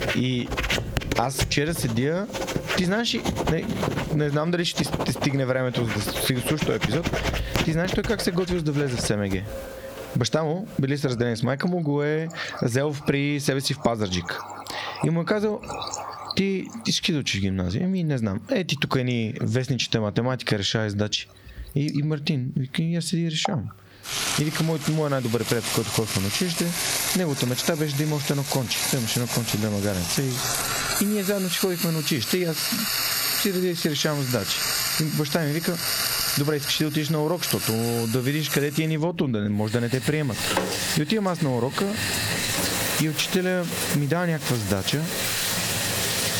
И аз вчера да седя, ти знаеш. Не, не, знам дали ще ти стигне времето за да си този епизод. Ти знаеш той как се е готвил да влезе в СМГ. Баща му, били с разделени с майка му, го е взел при себе си в Пазарджик. И му е казал, ти ще да учиш гимназия? Ами не знам. Е, ти тук е ни вестничите математика, решава издачи. И, и Мартин, вика, аз седи решавам. И, и вика, моят моя най-добър приятел, с който ходихме на училище, неговата мечта беше да има още едно конче. Той имаше едно конче, две магаренца. И, и ние заедно си ходихме на училище. И аз си си решавам задачи. И баща ми вика, добре, искаш да отидеш на урок, защото да видиш къде ти е нивото, да не, може да не те приемат. И отивам аз на урока и учителя ми дава някаква задача